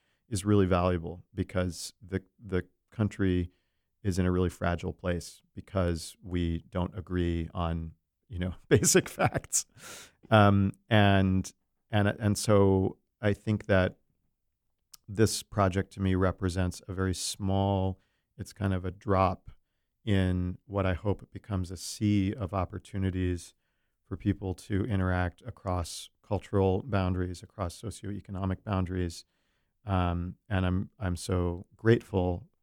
is really valuable because the, the country is in a really fragile place because we don't agree on you know, basic facts. Um and, and and so I think that this project to me represents a very small it's kind of a drop in what I hope it becomes a sea of opportunities for people to interact across cultural boundaries, across socioeconomic boundaries. Um, and I'm I'm so grateful